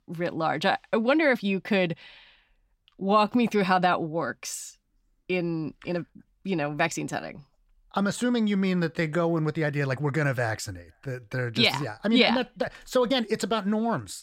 writ large. I, I wonder if you could walk me through how that works in in a you know vaccine setting i'm assuming you mean that they go in with the idea like we're going to vaccinate that they're just yeah, yeah. i mean yeah that, that, so again it's about norms